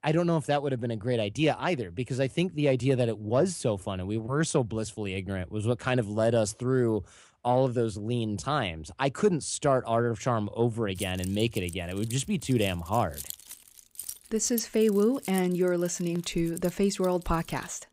I don't know if that would have been a great idea either, because I think the idea that it was so fun and we were so blissfully ignorant was what kind of led us through all of those lean times. I couldn't start Art of Charm over again and make it again. It would just be too damn hard. This is Fei Wu, and you're listening to the Face World podcast.